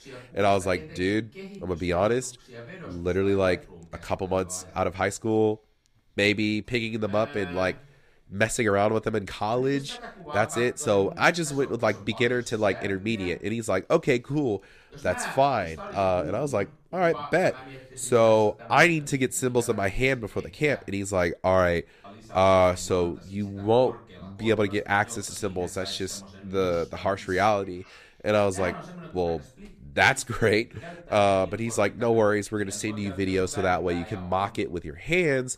and I was like, "Dude, I'm gonna be honest, literally like." A couple months out of high school, maybe picking them up and like messing around with them in college. That's it. So I just went with like beginner to like intermediate. And he's like, okay, cool. That's fine. Uh, and I was like, all right, bet. So I need to get symbols in my hand before the camp. And he's like, all right. Uh, so you won't be able to get access to symbols. That's just the, the harsh reality. And I was like, well, that's great. Uh, but he's like, no worries, we're gonna send you videos so that way you can mock it with your hands,